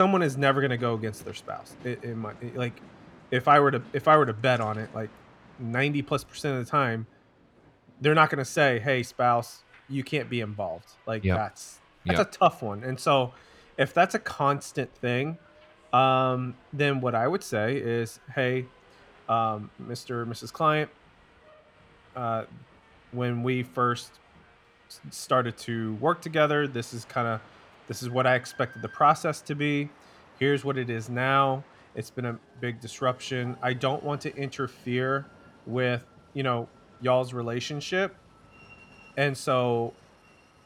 is never going to go against their spouse it, it might, like if i were to if i were to bet on it like 90 plus percent of the time they're not going to say hey spouse you can't be involved like yep. that's that's yep. a tough one and so if that's a constant thing um, then what i would say is hey um mr and mrs client uh, when we first started to work together. This is kind of this is what I expected the process to be. Here's what it is now. It's been a big disruption. I don't want to interfere with, you know, y'all's relationship. And so